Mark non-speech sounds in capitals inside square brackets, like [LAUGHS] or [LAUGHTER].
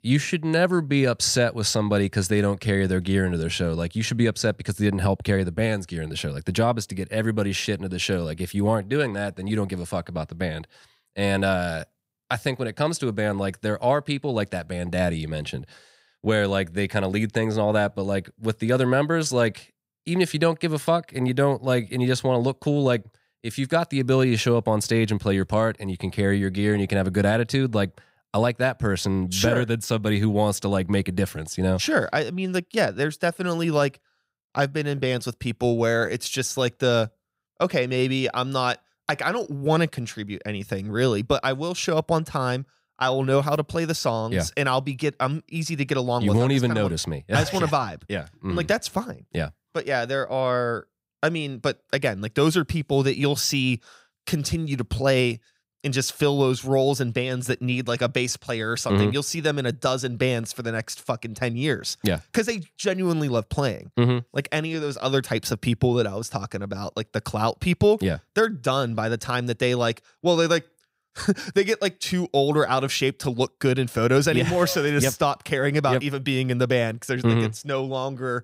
you should never be upset with somebody because they don't carry their gear into their show. Like you should be upset because they didn't help carry the band's gear in the show. Like the job is to get everybody's shit into the show. Like if you aren't doing that, then you don't give a fuck about the band. And uh, I think when it comes to a band, like there are people like that band daddy you mentioned, where like they kind of lead things and all that. But like with the other members, like even if you don't give a fuck and you don't like and you just want to look cool, like, if you've got the ability to show up on stage and play your part and you can carry your gear and you can have a good attitude, like I like that person sure. better than somebody who wants to like make a difference, you know. Sure. I mean like yeah, there's definitely like I've been in bands with people where it's just like the okay, maybe I'm not like I don't want to contribute anything really, but I will show up on time, I will know how to play the songs yeah. and I'll be get I'm easy to get along you with. You won't even notice me. I just want yeah. to vibe. Yeah. yeah. Mm-hmm. Like that's fine. Yeah. But yeah, there are I mean, but again, like those are people that you'll see continue to play and just fill those roles in bands that need like a bass player or something. Mm-hmm. You'll see them in a dozen bands for the next fucking 10 years. Yeah. Cause they genuinely love playing. Mm-hmm. Like any of those other types of people that I was talking about, like the clout people, Yeah, they're done by the time that they like, well, they like, [LAUGHS] they get like too old or out of shape to look good in photos anymore. Yeah. So they just yep. stop caring about yep. even being in the band because like, mm-hmm. it's no longer.